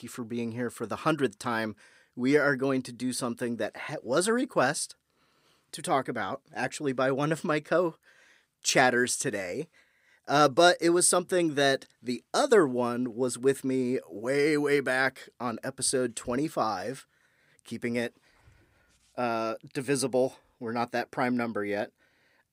you for being here for the hundredth time. We are going to do something that was a request to talk about, actually, by one of my co chatters today. Uh, but it was something that the other one was with me way, way back on episode 25, keeping it uh, divisible. We're not that prime number yet.